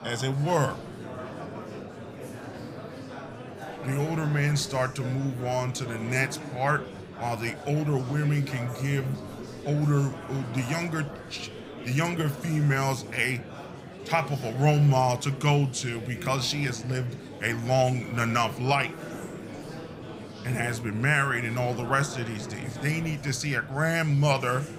as it were the older men start to move on to the next part while the older women can give older the younger the younger females a Top of a Roma mall to go to because she has lived a long enough life and has been married and all the rest of these things. They need to see a grandmother,